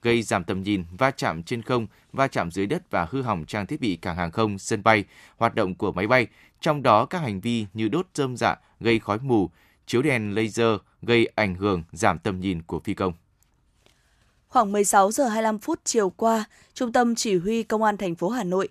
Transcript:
gây giảm tầm nhìn va chạm trên không, va chạm dưới đất và hư hỏng trang thiết bị cảng hàng không, sân bay, hoạt động của máy bay, trong đó các hành vi như đốt dơm dạ gây khói mù, chiếu đèn laser gây ảnh hưởng giảm tầm nhìn của phi công. Khoảng 16 giờ 25 phút chiều qua, Trung tâm chỉ huy Công an thành phố Hà Nội